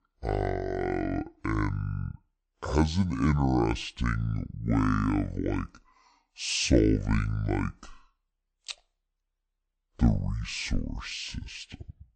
Uh, and has an interesting way of like solving like the resource system.